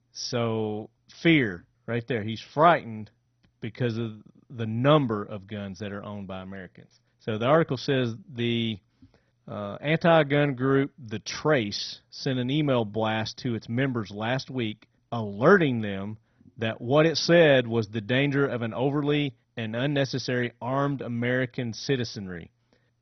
So fear, right there. He's frightened because of the number of guns that are owned by Americans. So the article says the uh, Anti gun group The Trace sent an email blast to its members last week alerting them that what it said was the danger of an overly and unnecessary armed American citizenry.